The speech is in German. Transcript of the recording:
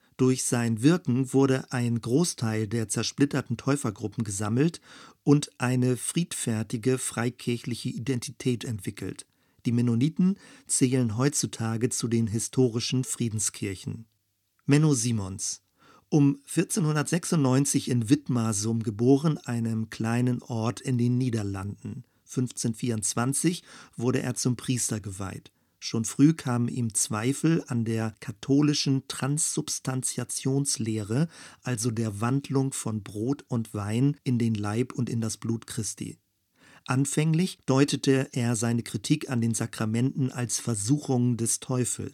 Durch sein Wirken wurde ein Großteil der zersplitterten Täufergruppen gesammelt und eine friedfertige freikirchliche Identität entwickelt. Die Mennoniten zählen heutzutage zu den historischen Friedenskirchen. Menno Simons Um 1496 in Wittmarsum geboren, einem kleinen Ort in den Niederlanden. 1524 wurde er zum Priester geweiht. Schon früh kamen ihm Zweifel an der katholischen Transsubstantiationslehre, also der Wandlung von Brot und Wein in den Leib und in das Blut Christi. Anfänglich deutete er seine Kritik an den Sakramenten als Versuchung des